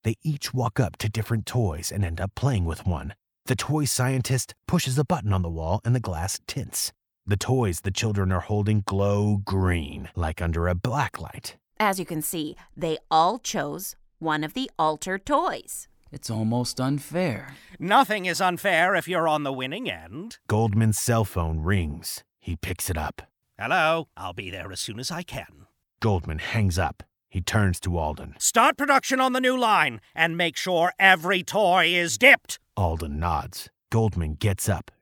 They each walk up to different toys and end up playing with one. The toy scientist pushes a button on the wall and the glass tints. The toys the children are holding glow green like under a black light. As you can see, they all chose one of the altered toys. It's almost unfair. Nothing is unfair if you're on the winning end. Goldman's cell phone rings. He picks it up. Hello, I'll be there as soon as I can. Goldman hangs up. He turns to Alden. Start production on the new line and make sure every toy is dipped. Alden nods. Goldman gets up.